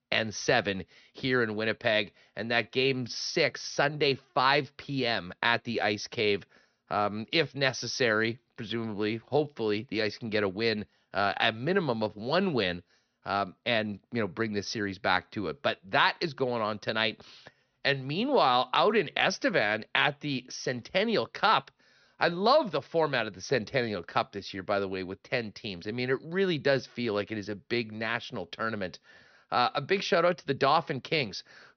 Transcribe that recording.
and Seven here in Winnipeg, and that Game Six Sunday, five p.m. at the Ice Cave. Um, if necessary, presumably, hopefully, the ice can get a win, uh, a minimum of one win, um, and you know bring this series back to it. But that is going on tonight. And meanwhile, out in Estevan at the Centennial Cup, I love the format of the Centennial Cup this year. By the way, with ten teams, I mean it really does feel like it is a big national tournament. Uh, a big shout out to the dauphin kings